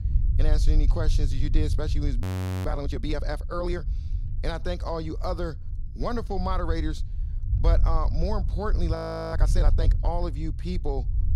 and answering any questions that you did, especially when he was battling with your BFF earlier. And I thank all you other wonderful moderators, but uh, more importantly, like I said, I thank all of you people